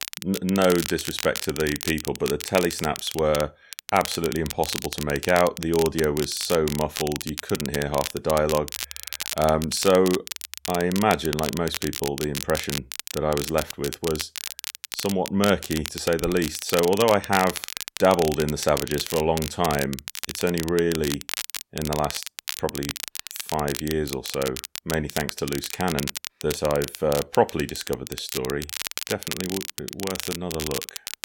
no disrespect to the people, but the tele snaps were absolutely impossible to make out. The audio was so muffled, you couldn't hear half the dialogue. Um, so I imagine, like most people, the impression that I was left with was somewhat murky, to say the least. So although I have dabbled in the savages for a long time it's only really in the last probably five years or so mainly thanks to loose cannon that i've uh, properly discovered this story definitely w- w- worth another look